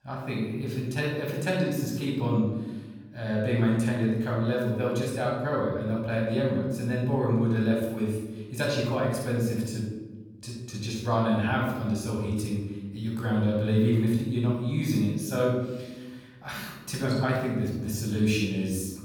I think if if attendances keep on. Uh, being maintained at the current level, they'll just outgrow it and they'll play at the Emirates, and then Boreham Wood are left with. It's actually quite expensive to, to, to just run and have undersole heating at your ground, I believe, even if you're not using it. So, to be honest, I think the the solution is,